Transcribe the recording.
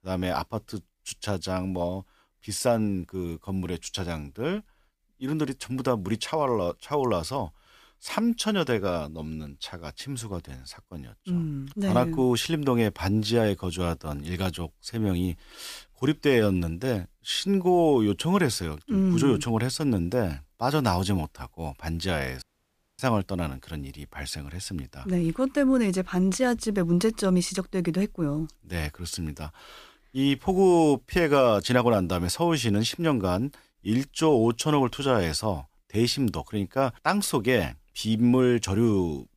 아파트 주차장 뭐 비싼 그 건물의 주차장들 이런들이 전부 다 물이 차올라 차올라서 삼천여 대가 넘는 차가 침수가 된 사건이었죠. 화남구 음, 네. 신림동에 반지하에 거주하던 일가족 세 명이 고립돼었는데 신고 요청을 했어요. 구조 요청을 했었는데 빠져 나오지 못하고 반지하에서 세상을 떠나는 그런 일이 발생을 했습니다. 네, 이것 때문에 이제 반지하 집의 문제점이 지적되기도 했고요. 네, 그렇습니다. 이 폭우 피해가 지나고 난 다음에 서울시는 10년간 1조 5천억을 투자해서 대심도 그러니까 땅 속에 빗물 저류